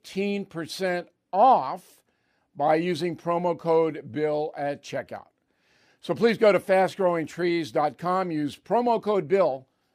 15% off by using promo code bill at checkout so, please go to fastgrowingtrees.com, use promo code BILL